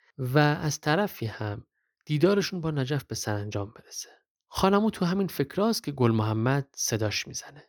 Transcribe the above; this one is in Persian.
و از طرفی هم دیدارشون با نجف به سر انجام برسه. خانمو تو همین فکراس که گل محمد صداش میزنه.